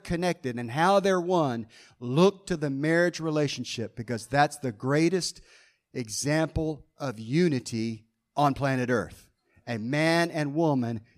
connected and how they're one, look to the marriage relationship because that's the greatest example of unity on planet Earth. A man and woman